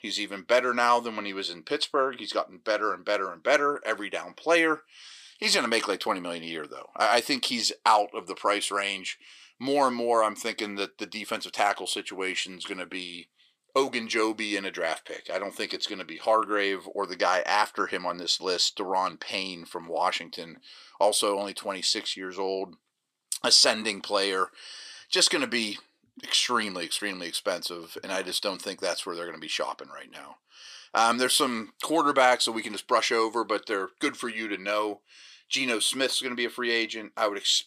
He's even better now than when he was in Pittsburgh. He's gotten better and better and better every down player. He's going to make like twenty million a year though. I-, I think he's out of the price range. More and more, I'm thinking that the defensive tackle situation is going to be. Ogunjobi in a draft pick. I don't think it's going to be Hargrave or the guy after him on this list, Deron Payne from Washington, also only 26 years old, ascending player. Just going to be extremely, extremely expensive. And I just don't think that's where they're going to be shopping right now. Um, there's some quarterbacks that we can just brush over, but they're good for you to know. Geno Smith's going to be a free agent. I would